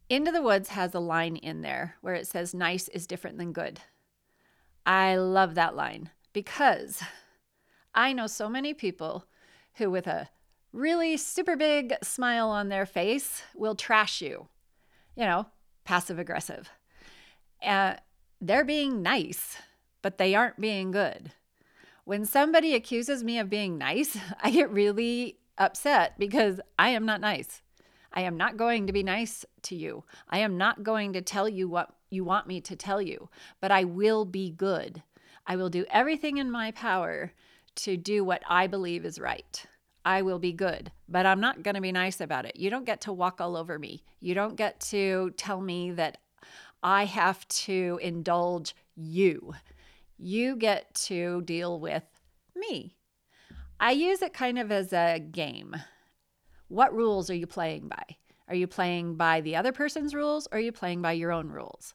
Into the Woods has a line in there where it says, Nice is different than good. I love that line because I know so many people who, with a really super big smile on their face, will trash you, you know, passive aggressive. Uh, they're being nice, but they aren't being good. When somebody accuses me of being nice, I get really upset because I am not nice. I am not going to be nice to you. I am not going to tell you what you want me to tell you, but I will be good. I will do everything in my power to do what I believe is right. I will be good, but I'm not going to be nice about it. You don't get to walk all over me. You don't get to tell me that I have to indulge you. You get to deal with me. I use it kind of as a game. What rules are you playing by? Are you playing by the other person's rules or are you playing by your own rules?